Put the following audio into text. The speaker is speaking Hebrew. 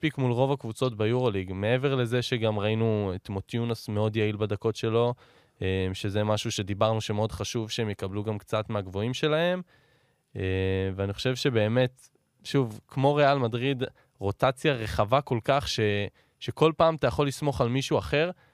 מול רוב הקבוצות ביורוליג. מעבר לזה שגם ראינו את מוטיונס מאוד יעיל בדקות שלו, שזה משהו שדיברנו שמאוד חשוב שהם יקבלו גם קצת מהגבוהים שלהם. ואני חושב שבאמת, שוב, כמו ריאל מדריד, רוטציה רחבה כל כך, ש... שכל פעם אתה יכול לסמוך על מישהו אחר,